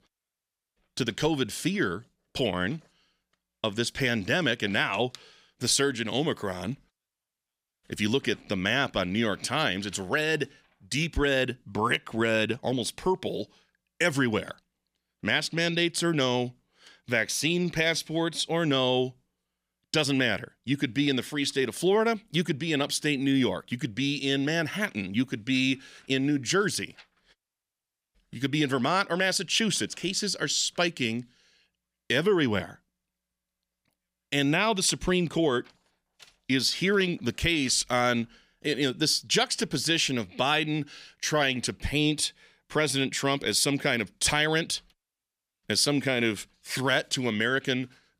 to the COVID fear porn of this pandemic and now the surge in Omicron. If you look at the map on New York Times, it's red, deep red, brick red, almost purple everywhere. Mask mandates or no, vaccine passports or no. Doesn't matter. You could be in the free state of Florida. You could be in upstate New York. You could be in Manhattan. You could be in New Jersey. You could be in Vermont or Massachusetts. Cases are spiking everywhere. And now the Supreme Court is hearing the case on you know, this juxtaposition of Biden trying to paint President Trump as some kind of tyrant, as some kind of threat to American.